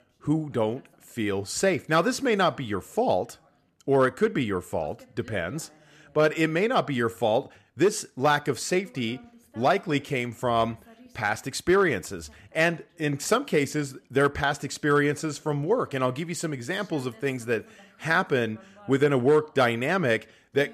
who don't feel safe. Now, this may not be your fault, or it could be your fault, depends, but it may not be your fault. This lack of safety likely came from past experiences and in some cases they're past experiences from work and i'll give you some examples of things that happen within a work dynamic that